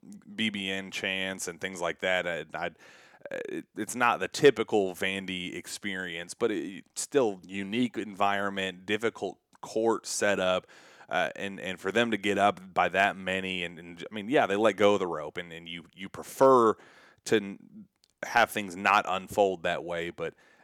bbn chance and things like that I, I, it's not the typical vandy experience but it's still unique environment difficult Court set up, uh, and, and for them to get up by that many, and, and I mean, yeah, they let go of the rope, and, and you you prefer to n- have things not unfold that way, but